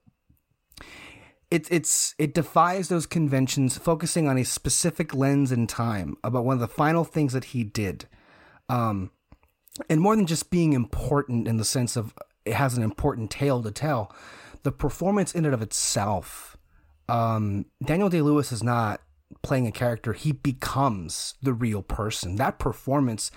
it it's it defies those conventions, focusing on a specific lens and time about one of the final things that he did, um, and more than just being important in the sense of it has an important tale to tell. The performance in and of itself, um, Daniel Day-Lewis is not playing a character; he becomes the real person. That performance,